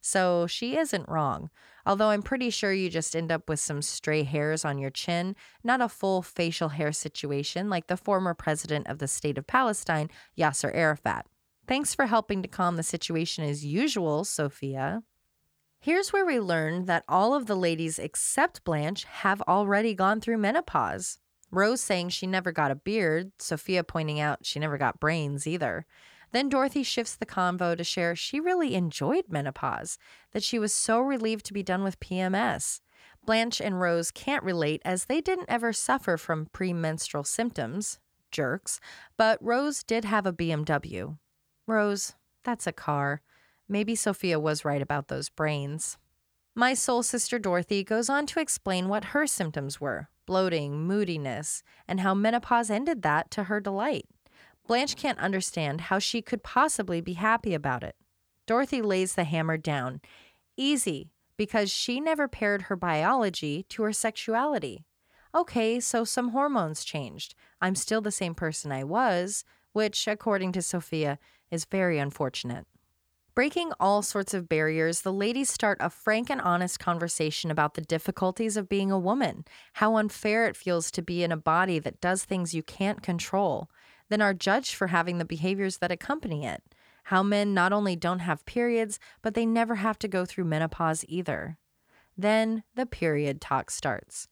so she isn't wrong. Although I'm pretty sure you just end up with some stray hairs on your chin, not a full facial hair situation like the former president of the state of Palestine, Yasser Arafat. Thanks for helping to calm the situation as usual, Sophia. Here's where we learned that all of the ladies except Blanche have already gone through menopause. Rose saying she never got a beard, Sophia pointing out she never got brains either. Then Dorothy shifts the convo to share she really enjoyed menopause, that she was so relieved to be done with PMS. Blanche and Rose can't relate as they didn't ever suffer from premenstrual symptoms, jerks, but Rose did have a BMW. Rose, that's a car. Maybe Sophia was right about those brains. My soul sister Dorothy goes on to explain what her symptoms were. Bloating, moodiness, and how menopause ended that to her delight. Blanche can't understand how she could possibly be happy about it. Dorothy lays the hammer down. Easy, because she never paired her biology to her sexuality. Okay, so some hormones changed. I'm still the same person I was, which, according to Sophia, is very unfortunate. Breaking all sorts of barriers, the ladies start a frank and honest conversation about the difficulties of being a woman, how unfair it feels to be in a body that does things you can't control, then are judged for having the behaviors that accompany it, how men not only don't have periods, but they never have to go through menopause either. Then the period talk starts.